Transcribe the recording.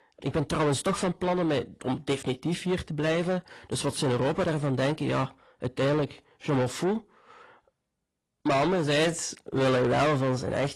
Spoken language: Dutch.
Ik ben trouwens toch van plan om definitief hier te blijven. Dus wat ze in Europa daarvan denken, ja, uiteindelijk, je moet voelen. Maar anderzijds wil hij wel van zijn